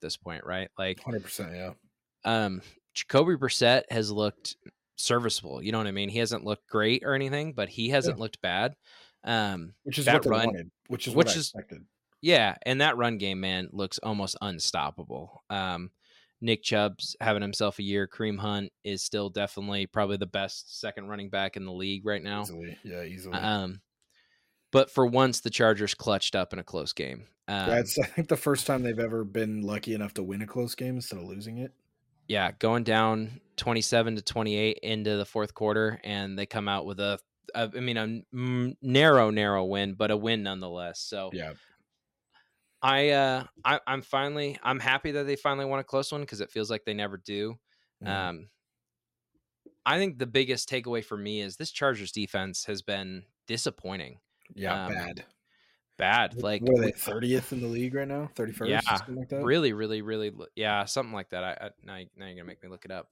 this point, right? Like, 100%, yeah. Um, Jacoby Brissett has looked serviceable. You know what I mean? He hasn't looked great or anything, but he hasn't yeah. looked bad. Um, which is run, running, which is, what which is expected. Yeah. And that run game, man, looks almost unstoppable. Um, Nick Chubbs having himself a year. Cream Hunt is still definitely probably the best second running back in the league right now. Easily. Yeah, easily. Um, but for once, the Chargers clutched up in a close game. Um, That's, I think the first time they've ever been lucky enough to win a close game instead of losing it. Yeah, going down twenty-seven to twenty-eight into the fourth quarter, and they come out with a—I mean—a narrow, narrow win, but a win nonetheless. So, yeah. I, uh, I I'm finally I'm happy that they finally won a close one because it feels like they never do. Mm. Um, I think the biggest takeaway for me is this Chargers defense has been disappointing. Yeah, um, bad, bad. What, like were they thirtieth in the league right now? Thirty first. Yeah, or something like that? really, really, really. Yeah, something like that. I, I now you're gonna make me look it up,